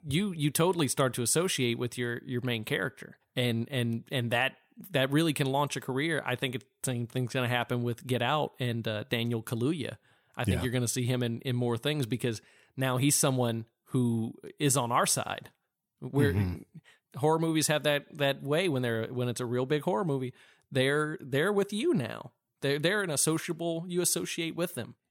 You you totally start to associate with your your main character, and and and that that really can launch a career. I think it's the same thing's going to happen with Get Out and uh, Daniel Kaluuya. I think yeah. you're going to see him in in more things because now he's someone who is on our side. We're mm-hmm horror movies have that that way when they're when it's a real big horror movie they're they're with you now they're, they're an associable you associate with them